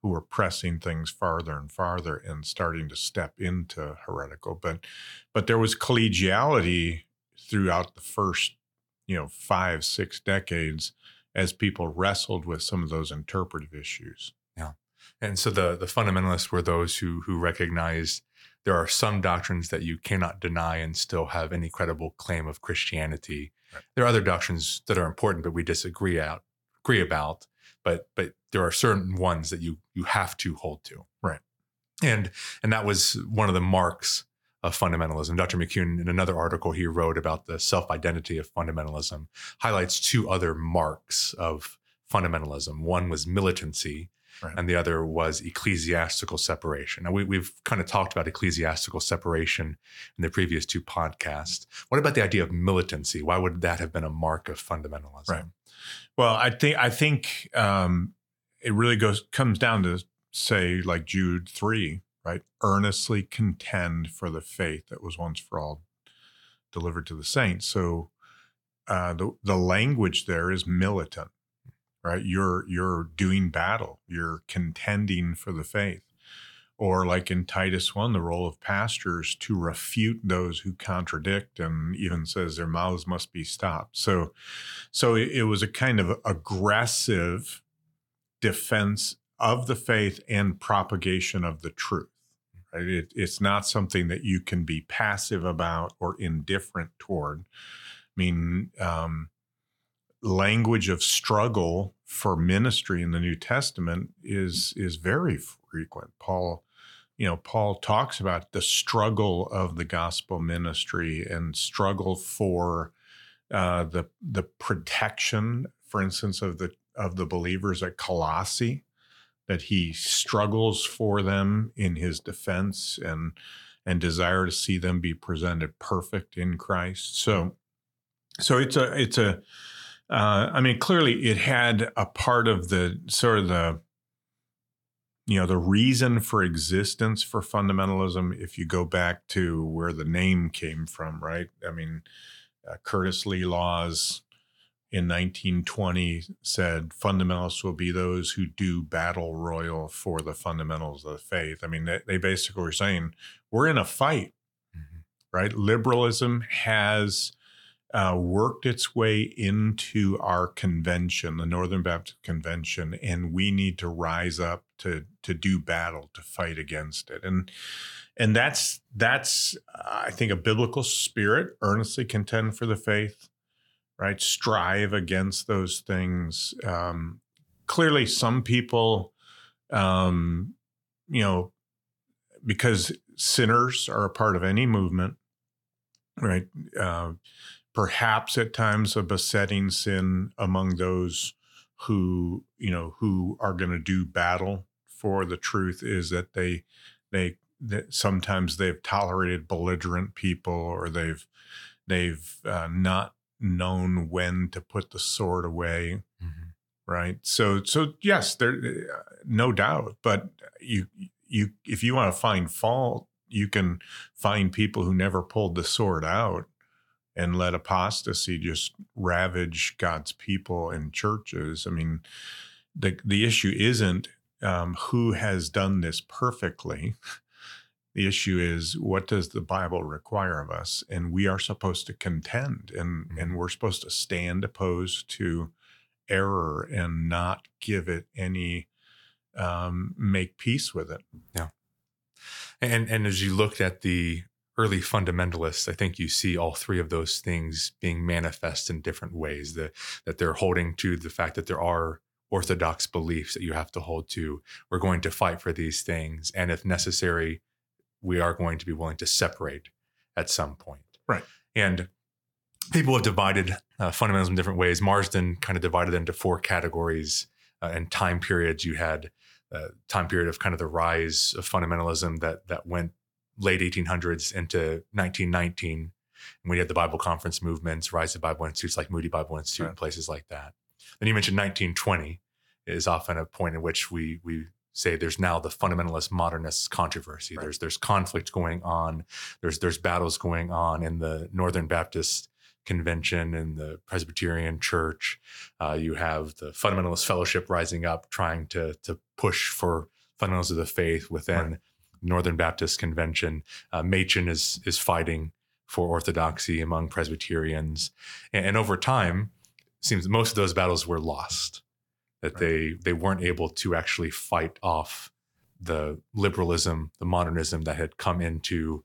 were pressing things farther and farther and starting to step into heretical but but there was collegiality throughout the first you know five six decades as people wrestled with some of those interpretive issues yeah and so the the fundamentalists were those who who recognized there are some doctrines that you cannot deny and still have any credible claim of christianity right. there are other doctrines that are important but we disagree out agree about but but there are certain ones that you you have to hold to right and and that was one of the marks of fundamentalism dr mccune in another article he wrote about the self-identity of fundamentalism highlights two other marks of fundamentalism one was militancy Right. And the other was ecclesiastical separation. Now we, we've kind of talked about ecclesiastical separation in the previous two podcasts. What about the idea of militancy? Why would that have been a mark of fundamentalism? Right. Well, I think I think um, it really goes comes down to say like Jude three, right? Earnestly contend for the faith that was once for all delivered to the saints. So uh, the the language there is militant right you're you're doing battle you're contending for the faith or like in Titus 1 the role of pastors to refute those who contradict and even says their mouths must be stopped so so it, it was a kind of aggressive defense of the faith and propagation of the truth right it, it's not something that you can be passive about or indifferent toward i mean um language of struggle for ministry in the new testament is is very frequent paul you know paul talks about the struggle of the gospel ministry and struggle for uh, the the protection for instance of the of the believers at colossae that he struggles for them in his defense and and desire to see them be presented perfect in christ so so it's a it's a uh, I mean, clearly it had a part of the sort of the, you know, the reason for existence for fundamentalism. If you go back to where the name came from, right? I mean, uh, Curtis Lee Laws in 1920 said fundamentalists will be those who do battle royal for the fundamentals of the faith. I mean, they, they basically were saying we're in a fight, mm-hmm. right? Liberalism has. Uh, worked its way into our convention, the Northern Baptist Convention, and we need to rise up to to do battle to fight against it. And and that's that's I think a biblical spirit, earnestly contend for the faith, right? Strive against those things. Um, clearly, some people, um, you know, because sinners are a part of any movement, right? Uh, Perhaps at times a besetting sin among those who you know, who are going to do battle for the truth is that they, they that sometimes they've tolerated belligerent people or' they've, they've uh, not known when to put the sword away. Mm-hmm. right? So, so yes, there, uh, no doubt, but you, you, if you want to find fault, you can find people who never pulled the sword out. And let apostasy just ravage God's people and churches. I mean, the the issue isn't um, who has done this perfectly. the issue is what does the Bible require of us, and we are supposed to contend and mm-hmm. and we're supposed to stand opposed to error and not give it any um, make peace with it. Yeah, and and as you looked at the. Early fundamentalists, I think you see all three of those things being manifest in different ways the, that they're holding to the fact that there are orthodox beliefs that you have to hold to. We're going to fight for these things. And if necessary, we are going to be willing to separate at some point. Right. And people have divided uh, fundamentalism in different ways. Marsden kind of divided them into four categories uh, and time periods. You had a uh, time period of kind of the rise of fundamentalism that, that went. Late 1800s into 1919, and we had the Bible Conference movements, rise of Bible institutes like Moody Bible Institute, right. and places like that. Then you mentioned 1920 is often a point in which we we say there's now the fundamentalist modernist controversy. Right. There's there's conflict going on. There's there's battles going on in the Northern Baptist Convention and the Presbyterian Church. Uh, you have the fundamentalist fellowship rising up, trying to to push for fundamentals of the faith within. Right. Northern Baptist Convention, uh, Machen is is fighting for orthodoxy among Presbyterians, and, and over time, it seems most of those battles were lost. That right. they they weren't able to actually fight off the liberalism, the modernism that had come into